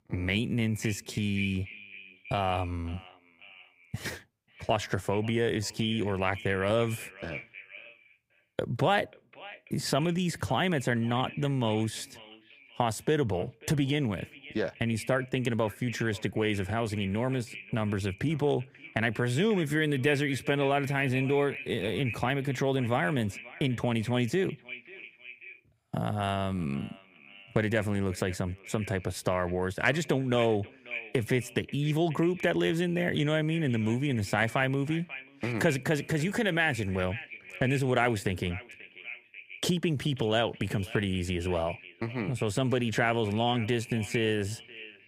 maintenance is key. Um, claustrophobia is key or lack thereof. But some of these climates are not the most hospitable to begin with. Yeah, and you start thinking about futuristic ways of housing enormous numbers of people. And I presume if you're in the desert, you spend a lot of times indoor in climate-controlled environments in 2022. Um, but it definitely looks like some some type of Star Wars. I just don't know if it's the evil group that lives in there. You know what I mean in the movie in the sci-fi movie, because mm-hmm. because because you can imagine, will. And this is what I was thinking: keeping people out becomes pretty easy as well. Mm-hmm. So somebody travels long distances